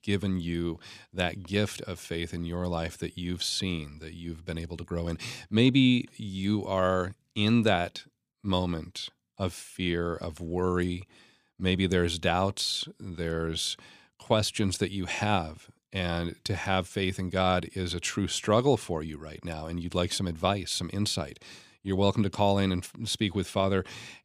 given you that gift of faith in your life that you've seen, that you've been able to grow in? Maybe you are in that moment of fear, of worry. Maybe there's doubts, there's questions that you have. And to have faith in God is a true struggle for you right now, and you'd like some advice, some insight. You're welcome to call in and f- speak with Father.